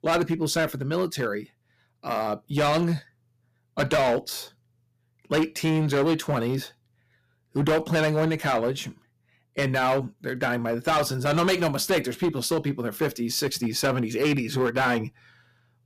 A lot of the people sign up for the military, uh, young adults, late teens, early twenties, who don't plan on going to college, and now they're dying by the thousands. I don't no, make no mistake. There's people still people in their 50s, 60s, 70s, 80s who are dying